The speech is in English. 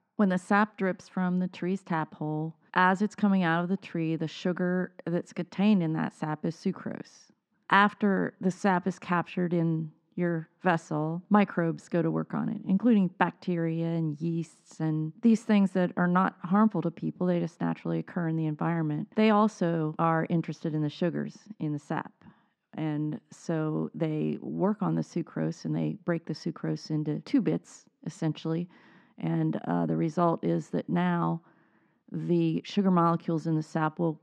When the sap drips from the tree's tap hole, as it's coming out of the tree, the sugar that's contained in that sap is sucrose. After the sap is captured in your vessel, microbes go to work on it, including bacteria and yeasts and these things that are not harmful to people. They just naturally occur in the environment. They also are interested in the sugars in the sap. And so they work on the sucrose and they break the sucrose into two bits, essentially and uh, the result is that now the sugar molecules in the sap will